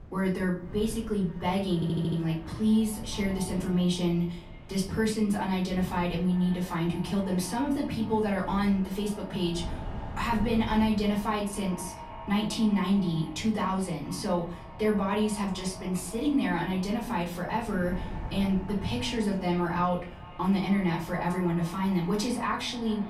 where they're basically begging like please share this information this person's unidentified, and we need to find who killed them. Some of the people that are on the Facebook page have been unidentified since 1990, 2000. So their bodies have just been sitting there unidentified forever. And the pictures of them are out on the internet for everyone to find them, which is actually